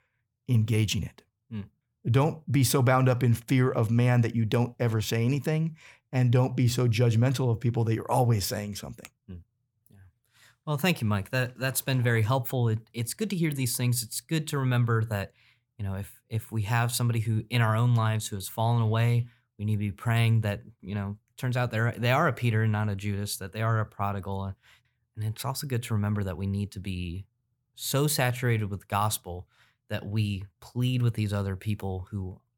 Engaging it. Mm. Don't be so bound up in fear of man that you don't ever say anything and don't be so judgmental of people that you're always saying something. Mm. Yeah. well, thank you Mike that that's been very helpful. It, it's good to hear these things. It's good to remember that you know if if we have somebody who in our own lives who has fallen away, we need to be praying that you know turns out they they are a Peter and not a Judas, that they are a prodigal and it's also good to remember that we need to be so saturated with gospel that we plead with these other people who